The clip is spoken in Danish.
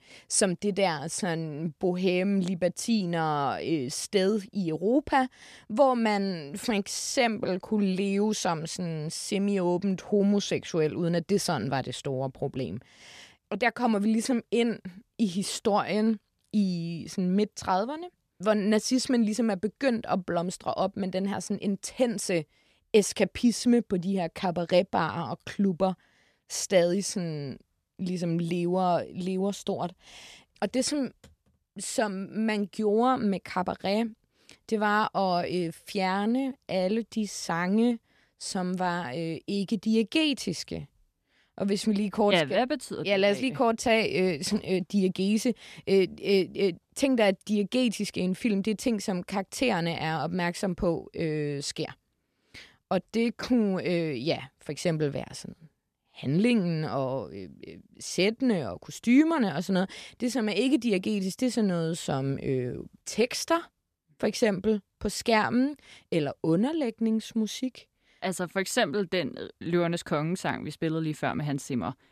som det der bohem libertiner øh, sted i Europa, hvor man for eksempel kunne leve som sådan semiåbent homoseksuel, uden at det sådan var det store problem. Og der kommer vi ligesom ind i historien i sådan, midt-30'erne, hvor nazismen ligesom er begyndt at blomstre op men den her sådan, intense eskapisme på de her kabaretbarer og klubber stadig sådan ligesom lever, lever stort. Og det som, som man gjorde med kabaret, det var at øh, fjerne alle de sange som var øh, ikke diegetiske. Og hvis vi lige kort ja, skal hvad betyder det? Ja, lad os lige kort tage øh, sådan øh, diegese. Ting, øh, øh, øh, tænk er at diegetiske i en film det er ting som karaktererne er opmærksom på øh, sker. Og det kunne, øh, ja, for eksempel være sådan handlingen og øh, sættene og kostymerne og sådan noget. Det, som er ikke diagetisk, det er sådan noget som øh, tekster, for eksempel, på skærmen eller underlægningsmusik. Altså for eksempel den Løvernes Kongesang, vi spillede lige før med Hans simmer.